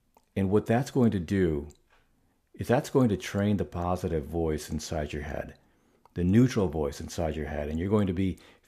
And what that's going to do is that's going to train the positive voice inside your head. The neutral voice inside your head, and you're going to be